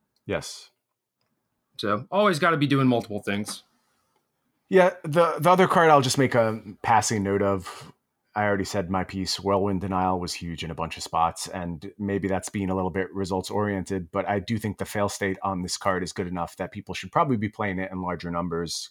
Yes. So always got to be doing multiple things. Yeah. The, the other card I'll just make a passing note of i already said my piece whirlwind denial was huge in a bunch of spots and maybe that's being a little bit results oriented but i do think the fail state on this card is good enough that people should probably be playing it in larger numbers